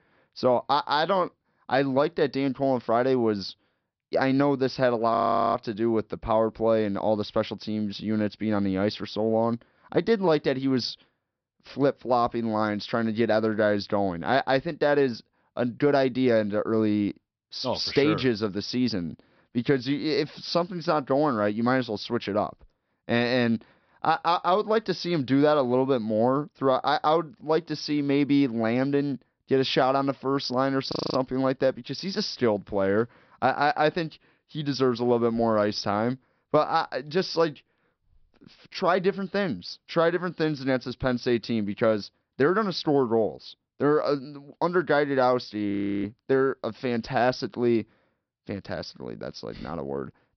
So I, I don't. I like that Dan Cole on Friday was. I know this had a lot to do with the power play and all the special teams units being on the ice for so long. I did like that he was flip-flopping lines trying to get other guys going I, I think that is a good idea in the early oh, s- stages sure. of the season because you, if something's not going right you might as well switch it up and, and I, I would like to see him do that a little bit more throughout I, I would like to see maybe Landon get a shot on the first line or something like that because he's a skilled player i, I think he deserves a little bit more ice time but I just like Try different things. Try different things, against this Penn State team because they're going to store goals. They're a, under Guided Oste, They're a fantastically, fantastically, that's like not a word.